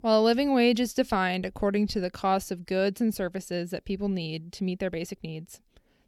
While a living wage is defined according to the cost of goods and services that people need to meet their basic needs,